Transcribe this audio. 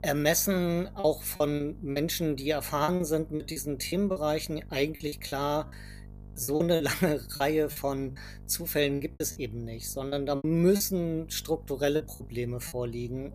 Ermessen auch von Menschen, die erfahren sind mit diesen Themenbereichen, eigentlich klar, so eine lange Reihe von Zufällen gibt es eben nicht, sondern da müssen strukturelle Probleme vorliegen